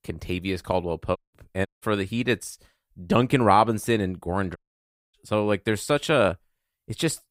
Kentavious Caldwell Pope, and for the Heat, it's Duncan Robinson and Goran Dragic. So like, there's such a, it's just